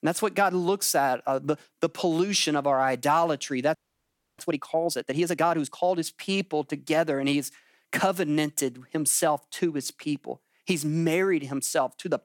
that's what God looks at uh, the, the pollution of our idolatry. That's what He calls it that He is a God who's called His people together and He's covenanted Himself to His people. He's married Himself to the